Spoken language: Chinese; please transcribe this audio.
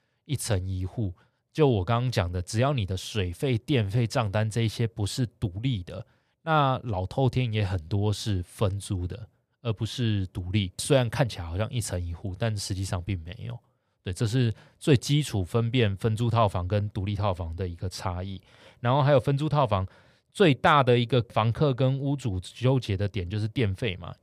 一层一户。就我刚刚讲的，只要你的水费、电费账单这一些不是独立的，那老透天也很多是分租的，而不是独立。虽然看起来好像一层一户，但实际上并没有。对，这是最基础分辨分租套房跟独立套房的一个差异。然后还有分租套房最大的一个房客跟屋主纠结的点就是电费嘛